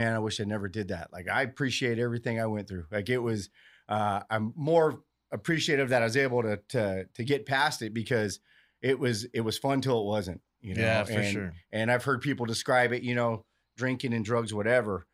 I wish I never did that. Like I appreciate everything I went through. Like it was, uh, I'm more appreciative that I was able to, to, to get past it because, it was it was fun till it wasn't, you know yeah, for and, sure, and I've heard people describe it, you know, drinking and drugs, whatever